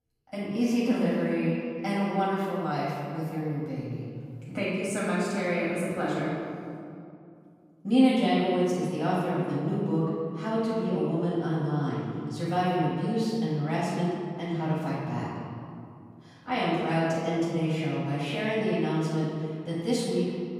an easy delivery and a wonderful life with your new baby. Thank you so much, Terry. It was a pleasure. Nina Jankowicz is the author of the new book, How to Be a Woman Online Surviving Abuse and Harassment, and How to Fight Back. I am proud to end today's show by sharing the announcement that this week,